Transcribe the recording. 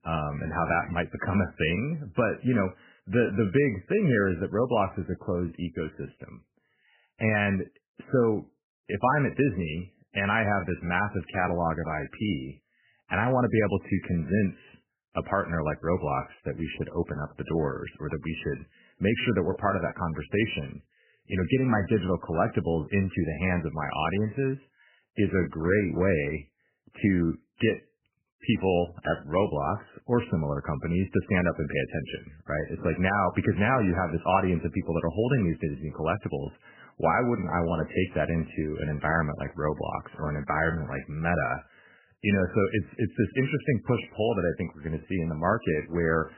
um, and how that might become a thing. But you know, the the big thing here is that Roblox is a closed ecosystem, and so if I'm at Disney and I have this massive catalog of IP and I want to be able to convince a partner like Roblox that we should open up the doors or that we should make sure that we're part of that conversation. You know, getting my digital collectibles into the hands of my audiences is a great way to get people at Roblox or similar companies to stand up and pay attention, right? It's like now because now you have this audience of people that are holding these Disney collectibles, why wouldn't I want to take that into an environment like Roblox or an environment like Meta? you know so it's it's this interesting push pull that i think we're going to see in the market where